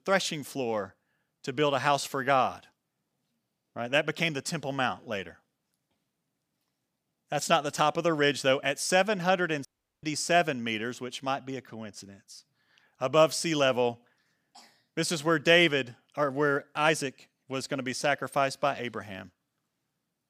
threshing floor to build a house for God. Right. That became the Temple Mount later that's not the top of the ridge though at 777 meters which might be a coincidence above sea level this is where david or where isaac was going to be sacrificed by abraham